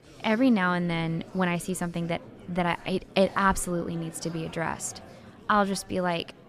every now and then when i see something that that i it, it absolutely needs to be addressed i'll just be like